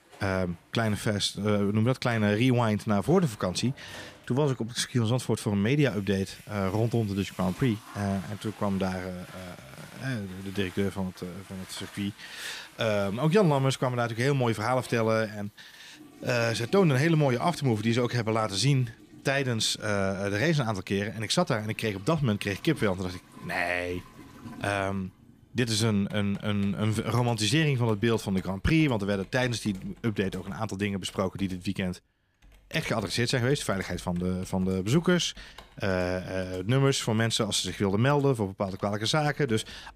uh, een uh, noemen dat kleine rewind naar voor de vakantie... Toen was ik op het Schielens-Zandvoort voor een media-update uh, rondom de Digital Grand Prix. Uh, en toen kwam daar uh, uh, de directeur van het, uh, van het circuit. Uh, ook Jan Lammers kwam me daar natuurlijk heel mooie verhalen vertellen. En uh, zij toonden een hele mooie aftermove die ze ook hebben laten zien tijdens uh, de race een aantal keren. En ik zat daar en ik kreeg op dat moment kipvel. En toen dacht ik: Nee, um, dit is een, een, een, een romantisering van het beeld van de Grand Prix. Want er werden tijdens die update ook een aantal dingen besproken die dit weekend. Echt geadresseerd zijn geweest. De veiligheid van de, van de bezoekers. Uh, uh, Nummers voor mensen als ze zich wilden melden voor bepaalde kwalijke zaken. Dus